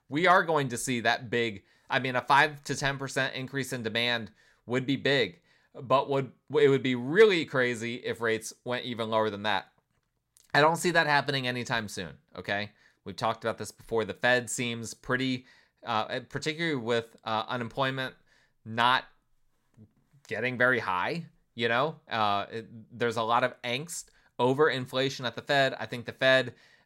we are going to see that big i mean a five to ten percent increase in demand would be big but would it would be really crazy if rates went even lower than that i don't see that happening anytime soon okay we've talked about this before the fed seems pretty uh, particularly with uh, unemployment not getting very high you know, uh, it, there's a lot of angst over inflation at the Fed. I think the Fed